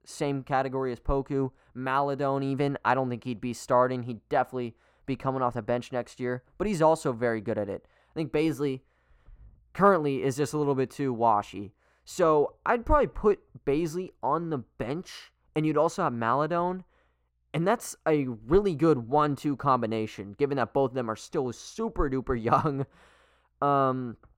Same category as Poku, Maladon. Even I don't think he'd be starting. He'd definitely be coming off the bench next year. But he's also very good at it. I think Baisley currently is just a little bit too washy. So I'd probably put Baisley on the bench, and you'd also have Maladon, and that's a really good one-two combination. Given that both of them are still super duper young, um,